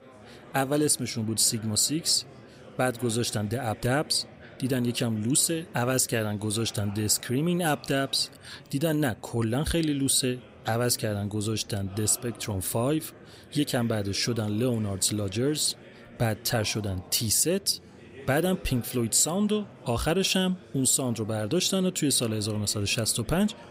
اول اسمشون بود سیگما سیکس بعد گذاشتن د ابدبس دیدن یکم لوسه عوض کردن گذاشتن د اب ابدبس دیدن نه کلا خیلی لوسه عوض کردن گذاشتن د اسپکتروم 5 یکم بعدش شدن لئوناردز لاجرز بعدتر شدن تی ست. بعدم پینک فلوید ساندو و آخرش هم اون ساند رو برداشتن و توی سال 1965